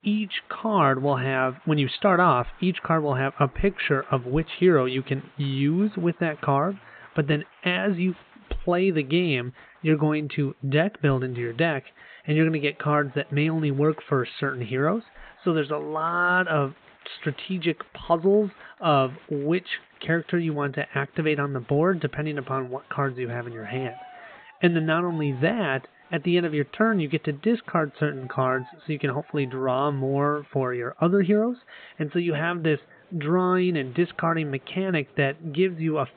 Each card will have when you start off, each card will have a picture of which hero you can use with that card, but then as you play the game you're going to deck build into your deck, and you're going to get cards that may only work for certain heroes. So, there's a lot of strategic puzzles of which character you want to activate on the board, depending upon what cards you have in your hand. And then, not only that, at the end of your turn, you get to discard certain cards so you can hopefully draw more for your other heroes. And so you have this drawing and discarding mechanic that gives you a